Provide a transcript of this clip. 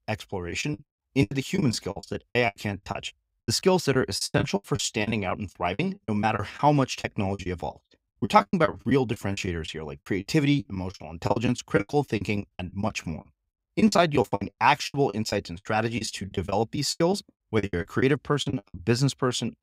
exploration into the human skills that AI can't touch, the skills that are essential for standing out and thriving, no matter how much technology evolves. We're talking about real differentiators here like creativity, emotional intelligence, critical thinking, and much more. Inside, you'll find actionable insights and strategies to develop these skills, whether you're a creative person, a business person,